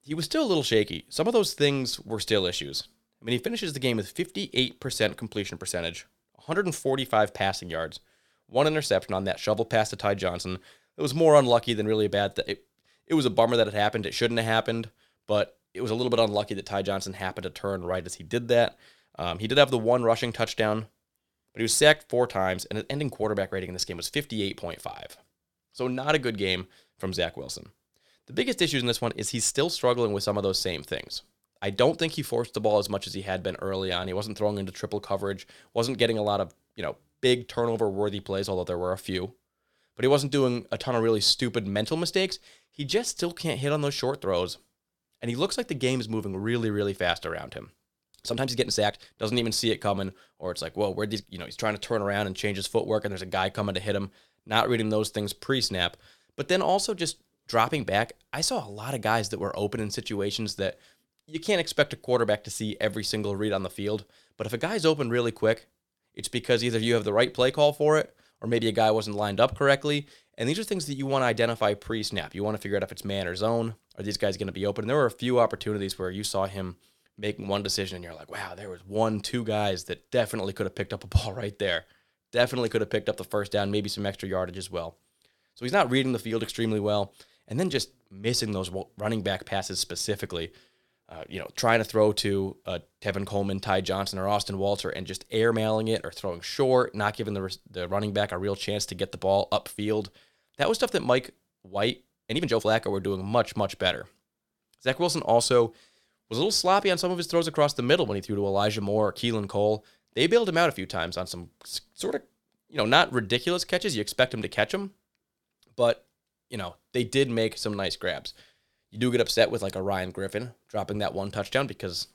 he was still a little shaky. Some of those things were still issues. I mean he finishes the game with 58% completion percentage, 145 passing yards, one interception on that shovel pass to Ty Johnson it was more unlucky than really a bad thing it, it was a bummer that it happened it shouldn't have happened but it was a little bit unlucky that ty johnson happened to turn right as he did that um, he did have the one rushing touchdown but he was sacked four times and his ending quarterback rating in this game was 58.5 so not a good game from zach wilson the biggest issues in this one is he's still struggling with some of those same things i don't think he forced the ball as much as he had been early on he wasn't throwing into triple coverage wasn't getting a lot of you know big turnover worthy plays although there were a few But he wasn't doing a ton of really stupid mental mistakes. He just still can't hit on those short throws. And he looks like the game is moving really, really fast around him. Sometimes he's getting sacked, doesn't even see it coming. Or it's like, well, where these, you know, he's trying to turn around and change his footwork and there's a guy coming to hit him, not reading those things pre-snap. But then also just dropping back. I saw a lot of guys that were open in situations that you can't expect a quarterback to see every single read on the field. But if a guy's open really quick, it's because either you have the right play call for it. Or maybe a guy wasn't lined up correctly. And these are things that you want to identify pre snap. You want to figure out if it's man or zone. Are these guys going to be open? And there were a few opportunities where you saw him making one decision and you're like, wow, there was one, two guys that definitely could have picked up a ball right there. Definitely could have picked up the first down, maybe some extra yardage as well. So he's not reading the field extremely well. And then just missing those running back passes specifically. Uh, you know, trying to throw to uh, Tevin Coleman, Ty Johnson, or Austin Walter, and just air mailing it, or throwing short, not giving the re- the running back a real chance to get the ball upfield. that was stuff that Mike White and even Joe Flacco were doing much much better. Zach Wilson also was a little sloppy on some of his throws across the middle when he threw to Elijah Moore or Keelan Cole. They bailed him out a few times on some sort of you know not ridiculous catches. You expect him to catch them, but you know they did make some nice grabs. You do get upset with like a Ryan Griffin dropping that one touchdown because